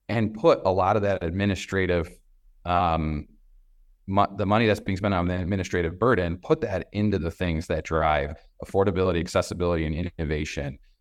and put a lot of that administrative um, mo- the money that's being spent on the administrative burden put that into the things that drive affordability accessibility and innovation